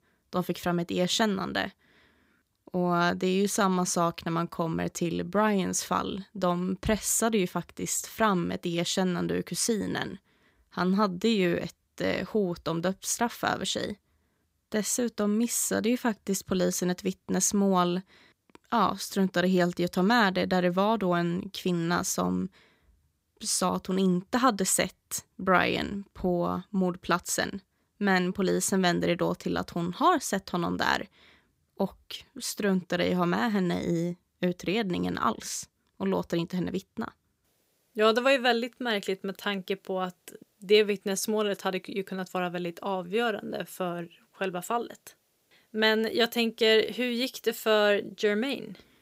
de fick fram ett erkännande. Och det är ju samma sak när man kommer till Brians fall. De pressade ju faktiskt fram ett erkännande ur kusinen. Han hade ju ett hot om dödsstraff över sig. Dessutom missade ju faktiskt polisen ett vittnesmål. Ja, struntade helt i att ta med det, där det var då en kvinna som sa att hon inte hade sett Brian på mordplatsen. Men polisen vänder det då till att hon har sett honom där och struntar i att ha med henne i utredningen alls. och låter inte henne vittna. Ja, det var ju väldigt märkligt med tanke på att det vittnesmålet hade ju kunnat vara väldigt avgörande för själva fallet. Men jag tänker, hur gick det för Jermaine?